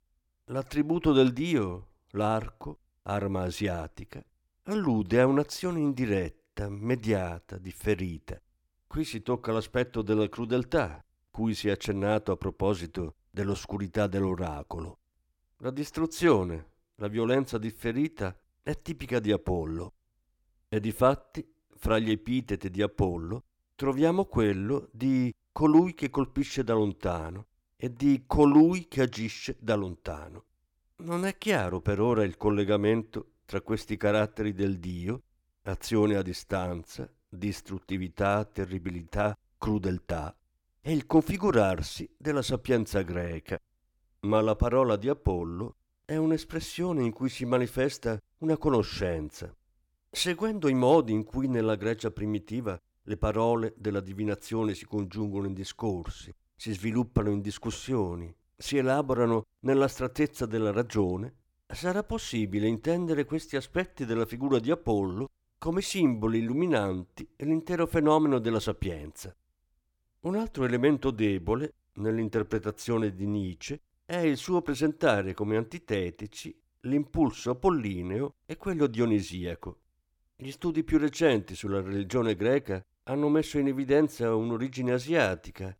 L'attributo del Dio, l'arco, arma asiatica, allude a un'azione indiretta mediata, differita. Qui si tocca l'aspetto della crudeltà, cui si è accennato a proposito dell'oscurità dell'oracolo. La distruzione, la violenza differita è tipica di Apollo. E di fatti, fra gli epiteti di Apollo, troviamo quello di colui che colpisce da lontano e di colui che agisce da lontano. Non è chiaro per ora il collegamento tra questi caratteri del Dio Azione a distanza, distruttività, terribilità, crudeltà, e il configurarsi della sapienza greca. Ma la parola di Apollo è un'espressione in cui si manifesta una conoscenza. Seguendo i modi in cui nella Grecia primitiva le parole della divinazione si congiungono in discorsi, si sviluppano in discussioni, si elaborano nella stratezza della ragione, sarà possibile intendere questi aspetti della figura di Apollo. Come simboli illuminanti l'intero fenomeno della sapienza. Un altro elemento debole nell'interpretazione di Nietzsche è il suo presentare come antitetici l'impulso apollineo e quello dionisiaco. Gli studi più recenti sulla religione greca hanno messo in evidenza un'origine asiatica